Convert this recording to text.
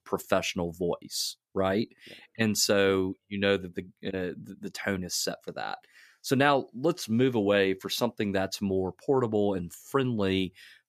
professional voice, right? Yeah. And so you know that the uh, the tone is set for that. So now let's move away for something that's more portable and friendly